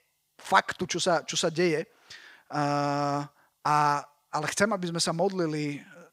faktu, čo sa, čo sa deje. Uh, a, ale chcem, aby sme sa modlili